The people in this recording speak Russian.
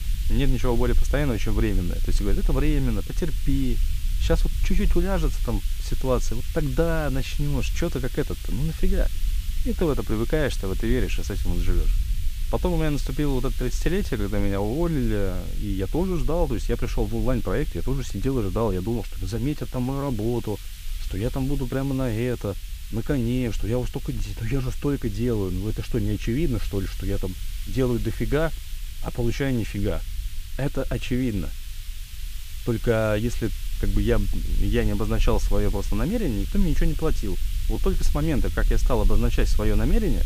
нет ничего более постоянного чем временное то есть он говорит это временно потерпи Сейчас вот чуть-чуть уляжется там ситуации. вот тогда начнешь что-то как это-то, ну нафига. И ты в это привыкаешь, ты в это веришь, и с этим вот живешь. Потом у меня наступило вот это 30-летие, когда меня уволили, и я тоже ждал. То есть я пришел в онлайн-проект, я тоже сидел и ждал. Я думал, что заметят там мою работу, что я там буду прямо на это, на коне, что я уже столько ну, я же столько делаю. Ну это что, не очевидно, что ли, что я там делаю дофига, а получаю нифига? Это очевидно. Только если как бы я, я не обозначал свое просто намерение, никто мне ничего не платил. Вот только с момента, как я стал обозначать свое намерение,